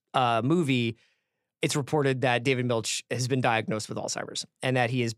uh, movie, it's reported that David Milch has been diagnosed with Alzheimer's and that he has